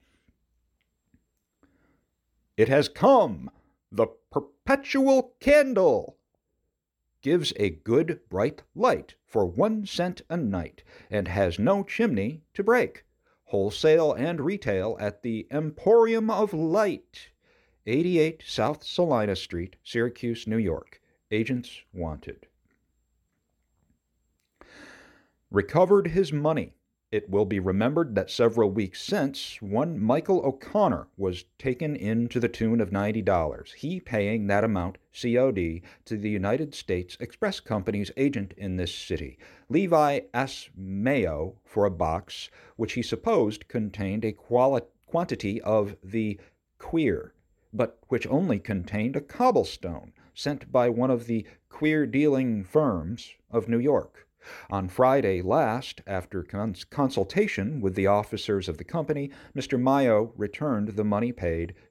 It has come, the perpetual candle. Gives a good bright light for 1 cent a night and has no chimney to break. Wholesale and retail at the Emporium of Light, 88 South Salina Street, Syracuse, New York. Agents wanted recovered his money. it will be remembered that several weeks since one michael o'connor was taken in to the tune of $90, he paying that amount, cod, to the united states express company's agent in this city, levi s. mayo, for a box which he supposed contained a quali- quantity of the "queer," but which only contained a cobblestone, sent by one of the queer dealing firms of new york. On Friday last, after cons- consultation with the officers of the company, Mr. Mayo returned the money paid